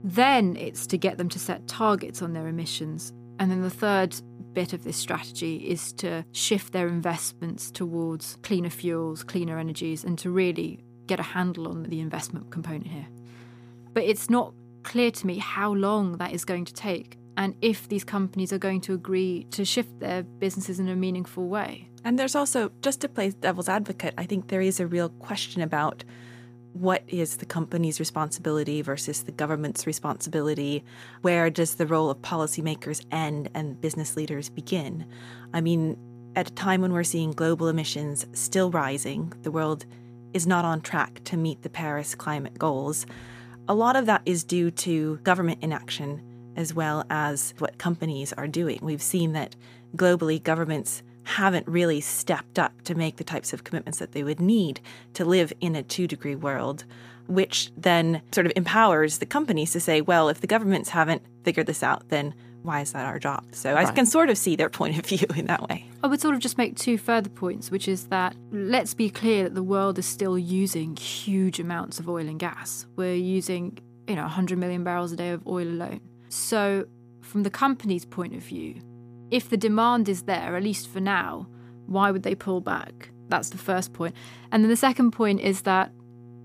Then it's to get them to set targets on their emissions. And then the third bit of this strategy is to shift their investments towards cleaner fuels, cleaner energies, and to really get a handle on the investment component here. But it's not clear to me how long that is going to take. And if these companies are going to agree to shift their businesses in a meaningful way. And there's also, just to play devil's advocate, I think there is a real question about what is the company's responsibility versus the government's responsibility? Where does the role of policymakers end and business leaders begin? I mean, at a time when we're seeing global emissions still rising, the world is not on track to meet the Paris climate goals. A lot of that is due to government inaction as well as what companies are doing. we've seen that globally governments haven't really stepped up to make the types of commitments that they would need to live in a two-degree world, which then sort of empowers the companies to say, well, if the governments haven't figured this out, then why is that our job? so right. i can sort of see their point of view in that way. i would sort of just make two further points, which is that let's be clear that the world is still using huge amounts of oil and gas. we're using, you know, 100 million barrels a day of oil alone. So, from the company's point of view, if the demand is there, at least for now, why would they pull back? That's the first point. And then the second point is that,